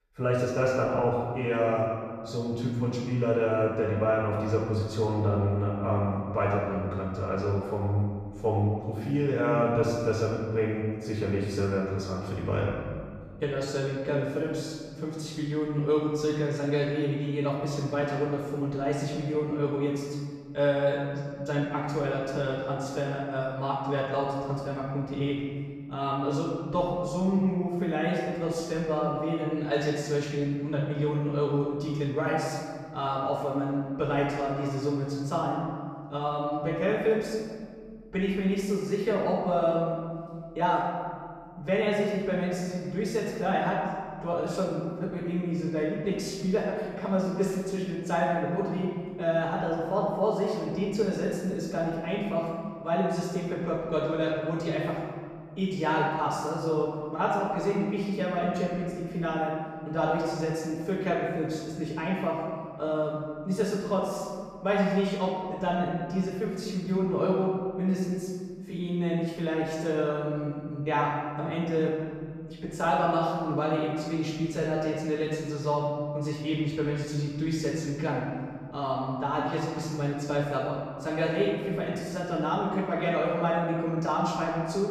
vielleicht ist das dann auch eher so ein Typ von Spieler, der, der die Bayern auf dieser Position dann ähm, weiterbringen könnte. Also vom, vom Profil her, das, das er mitbringt, sicherlich sehr, sehr interessant für die Bayern. Ja, du hast Kevin Phillips. 50 Millionen Euro circa, Sangaree. Wir gehen jedoch ein bisschen weiter runter. 35 Millionen Euro jetzt äh, sein aktueller T- Transfermarktwert äh, laut transfermarkt.de. Ähm, also doch Summen, so wo vielleicht etwas stemmbar wären, als jetzt zum Beispiel 100 Millionen Euro Declan Rice, ähm, auch wenn man bereit war, diese Summe zu zahlen. Ähm, bei Kevin Phillips bin ich mir nicht so sicher, ob, ähm, ja, wenn er sich nicht bei Manchester City durchsetzt. Klar, er hat. Du hast schon irgendwie so dein Lieblingsspieler kann man so ein bisschen zwischen den Zeilen. Und Rodri äh, hat also vor, vor sich und den zu ersetzen ist gar nicht einfach, weil im System für Pep Guardiola Rodi einfach ideal passt. Also man hat es auch gesehen, wie wichtig er war im Champions League Finale und dadurch zu setzen für Kevin Phillips ist nicht einfach. Ähm, nichtsdestotrotz weiß ich nicht, ob dann diese 50 Millionen Euro mindestens für ihn äh, nicht vielleicht äh, ja am Ende nicht bezahlbar machen, weil er eben zu wenig Spielzeit hatte jetzt in der letzten Saison und sich eben nicht bei Manchester City durchsetzen kann. Ähm, da habe ich jetzt ein bisschen meine Zweifel, aber Sangare, auf jeden Fall interessanter Name, Ihr könnt mal gerne eure Meinung in den Kommentaren schreiben zu